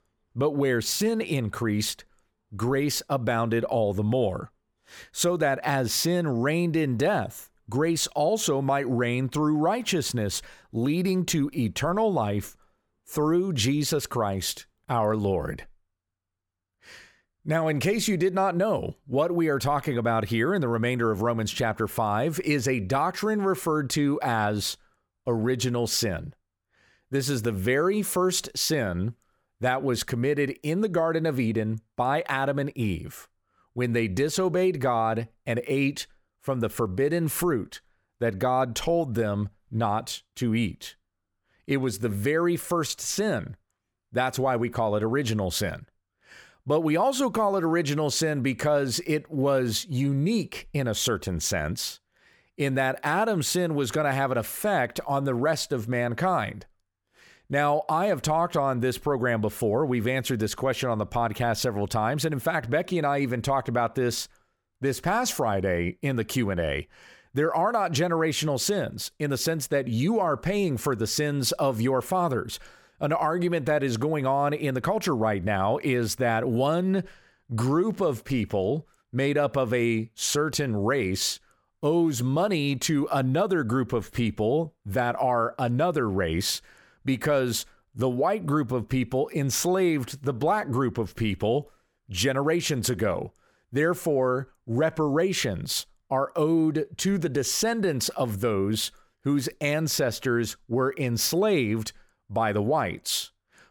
but where sin increased, grace abounded all the more, so that as sin reigned in death, grace also might reign through righteousness, leading to eternal life. Through Jesus Christ our Lord. Now, in case you did not know, what we are talking about here in the remainder of Romans chapter 5 is a doctrine referred to as original sin. This is the very first sin that was committed in the Garden of Eden by Adam and Eve when they disobeyed God and ate from the forbidden fruit that God told them not to eat it was the very first sin that's why we call it original sin but we also call it original sin because it was unique in a certain sense in that adam's sin was going to have an effect on the rest of mankind now i have talked on this program before we've answered this question on the podcast several times and in fact becky and i even talked about this this past friday in the q and a there are not generational sins in the sense that you are paying for the sins of your fathers. An argument that is going on in the culture right now is that one group of people made up of a certain race owes money to another group of people that are another race because the white group of people enslaved the black group of people generations ago. Therefore, reparations. Are owed to the descendants of those whose ancestors were enslaved by the whites.